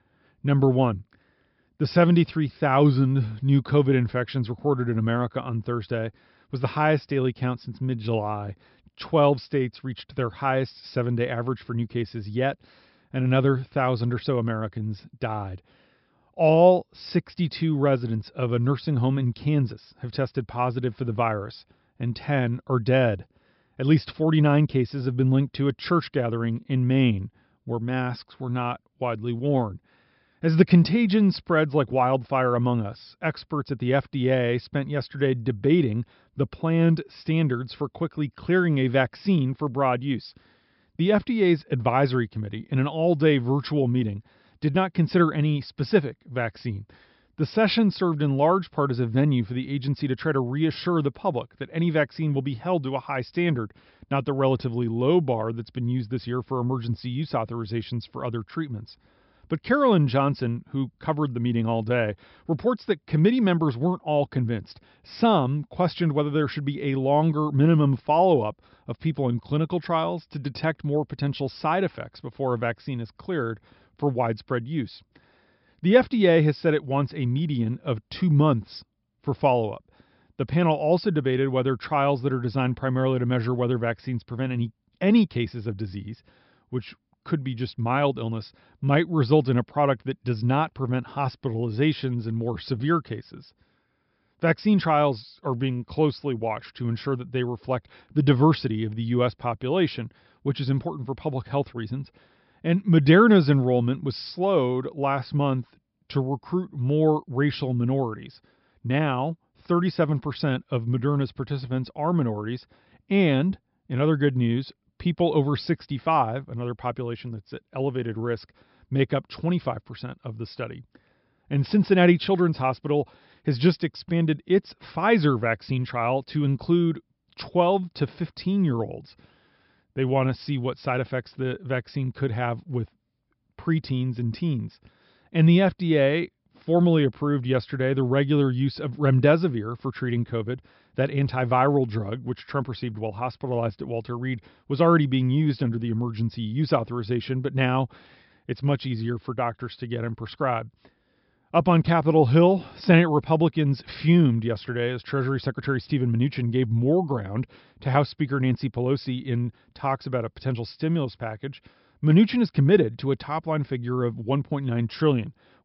Number one, the 73,000 new COVID infections recorded in America on Thursday was the highest daily count since mid July. 12 states reached their highest seven day average for new cases yet, and another thousand or so Americans died. All 62 residents of a nursing home in Kansas have tested positive for the virus, and 10 are dead. At least 49 cases have been linked to a church gathering in Maine where masks were not widely worn. As the contagion spreads like wildfire among us, experts at the FDA spent yesterday debating the planned standards for quickly clearing a vaccine for broad use. The FDA's advisory committee, in an all day virtual meeting, did not consider any specific vaccine. The session served in large part as a venue for the agency to try to reassure the public that any vaccine will be held to a high standard, not the relatively low bar that's been used this year for emergency use authorizations for other treatments. But Carolyn Johnson, who covered the meeting all day, reports that committee members weren't all convinced. Some questioned whether there should be a longer minimum follow up of people in clinical trials to detect more potential side effects before a vaccine is cleared for widespread use. The FDA has said it wants a median of two months for follow up. The panel also debated whether trials that are designed primarily to measure whether vaccines prevent any, any cases of disease, which could be just mild illness, might result in a product that does not prevent hospitalizations in more severe cases. Vaccine trials are being closely watched to ensure that they reflect the diversity of the U.S. population, which is important for public health reasons. And Moderna's enrollment was slowed last month to recruit more racial minorities. Now, 37% of Moderna's participants are minorities. And in other good news, people over 65, another population that's at elevated risk, make up 25% of the study. And Cincinnati Children's Hospital has just expanded its Pfizer vaccine trial to include 12 to 15 year olds. They want to see what side effects the vaccine could have with preteens and teens. And the FDA formally approved yesterday the regular use of remdesivir for treating COVID. That antiviral drug, which Trump received while hospitalized at Walter Reed, was already being used under the emergency use authorization, but now it's much easier for doctors to get and prescribe. Up on Capitol Hill, Senate Republicans fumed yesterday as Treasury Secretary Steven Mnuchin gave more ground to House Speaker Nancy Pelosi in talks about a potential stimulus package. Mnuchin is committed to a top-line figure of 1.9 trillion,